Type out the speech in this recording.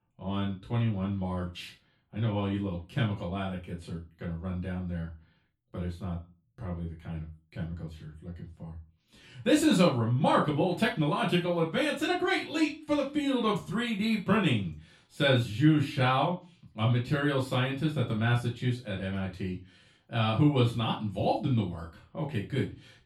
on 21 March. I know all you little chemical advocates are gonna run down there, but it's not probably the kind of chemicals you're looking for. This is a remarkable technological advance and a great leap for the field of 3D printing, says Zhu Shao, a material scientist at the Massachusetts at MIT. Uh, who was not involved in the work. Okay, good.